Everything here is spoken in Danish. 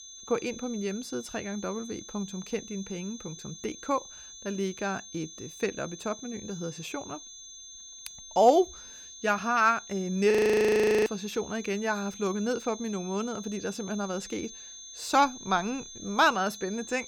gå ind på min hjemmeside www.kenddinepenge.dk. Der ligger et felt oppe i topmenuen, der hedder Sessioner. Og jeg har netop for sessioner igen. Jeg har haft lukket ned for dem i nogle måneder, fordi der simpelthen har været sket, så mange meget, meget spændende ting